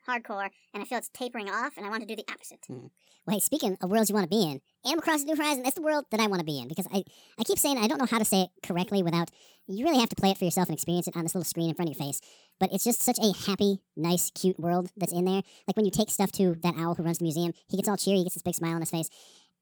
hardcore and I feel it's tapering off and I want to do the opposite. Mm-hmm. Well, hey, speaking of worlds you want to be in, Animal Crossing: New Horizon—that's the world that I want to be in because I, I keep saying I don't know how to say it correctly without. You really have to play it for yourself and experience it on this little screen in front of your face, but it's just such a happy, nice, cute world that's in there. Like when you take stuff to that owl who runs the museum, he gets all cheery, he gets this big smile on his face.